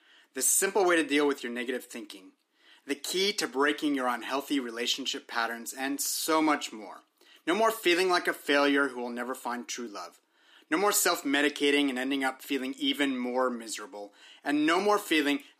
the simple way to deal with your negative thinking, the key to breaking your unhealthy relationship patterns, and so much more. No more feeling like a failure who will never find true love, no more self medicating and ending up feeling even more miserable and no more feeling